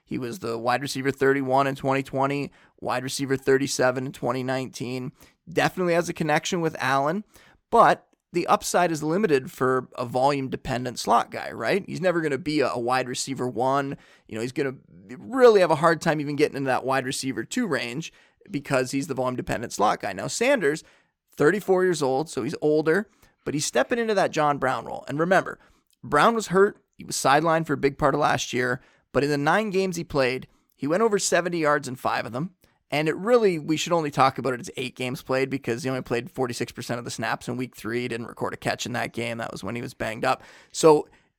He was the wide receiver 31 in 2020, wide receiver 37 in 2019. Definitely has a connection with Allen, but the upside is limited for a volume dependent slot guy, right? He's never gonna be a wide receiver one. You know, he's gonna really have a hard time even getting into that wide receiver two range because he's the volume dependent slot guy. Now, Sanders, 34 years old, so he's older, but he's stepping into that John Brown role. And remember, Brown was hurt, he was sidelined for a big part of last year. But in the nine games he played, he went over 70 yards in five of them. And it really, we should only talk about it as eight games played because he only played 46% of the snaps in week three. He didn't record a catch in that game. That was when he was banged up. So